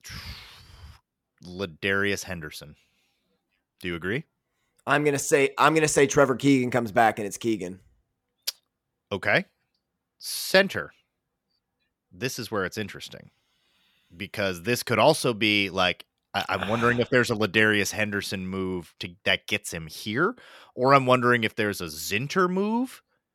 Ladarius Henderson. Do you agree? I'm gonna say I'm gonna say Trevor Keegan comes back and it's Keegan. Okay. Center. This is where it's interesting. Because this could also be like, I, I'm wondering if there's a Ladarius Henderson move to, that gets him here, or I'm wondering if there's a Zinter move